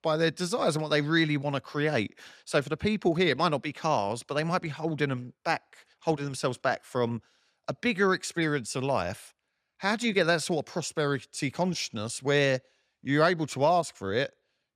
by their desires and what they really want to create. So for the people here, it might not be cars, but they might be holding them back, holding themselves back from a bigger experience of life. How do you get that sort of prosperity consciousness where you're able to ask for it,